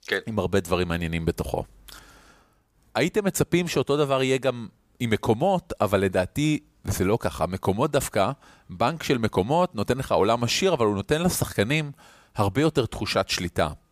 כן. עם הרבה דברים מעניינים בתוכו. הייתם מצפים שאותו דבר יהיה גם עם מקומות, אבל לדעתי זה לא ככה. מקומות דווקא, בנק של מקומות נותן לך עולם עשיר, אבל הוא נותן לשחקנים הרבה יותר תחושת שליטה.